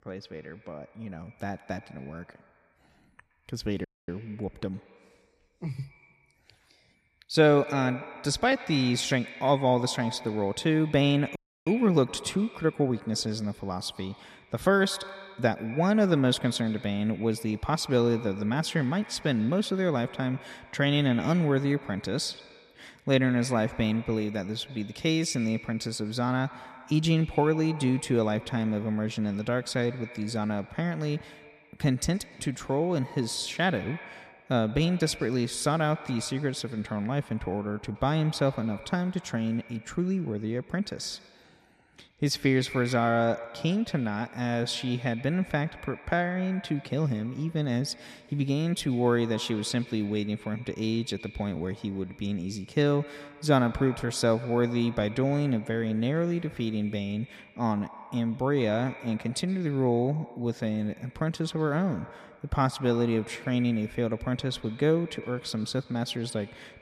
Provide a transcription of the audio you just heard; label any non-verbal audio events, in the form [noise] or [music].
Vader, but, you know, that, that didn't work. Because Vader whooped him. [laughs] so, uh, despite the strength of all the strengths of the rule, too, Bane overlooked two critical weaknesses in the philosophy. The first, that one of the most concerned to Bane was the possibility that the Master might spend most of their lifetime training an unworthy apprentice... Later in his life, Bane believed that this would be the case, in the Apprentice of Zana, aging poorly due to a lifetime of immersion in the dark side with the Zana apparently content to troll in his shadow, uh, Bane desperately sought out the secrets of internal life in order to buy himself enough time to train a truly worthy Apprentice. His fears for Zara came to naught as she had been in fact preparing to kill him even as he began to worry that she was simply waiting for him to age at the point where he would be an easy kill. Zara proved herself worthy by dueling a very narrowly defeating Bane on Ambria and continued the role with an apprentice of her own. The possibility of training a failed apprentice would go to irksome some Sith Masters like